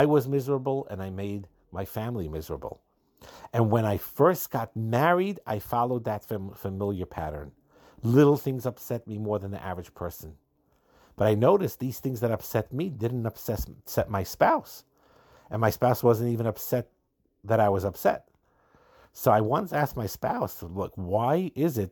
I was miserable and I made my family miserable. And when I first got married, I followed that familiar pattern. Little things upset me more than the average person. But I noticed these things that upset me didn't upset my spouse. And my spouse wasn't even upset that I was upset. So I once asked my spouse, look, why is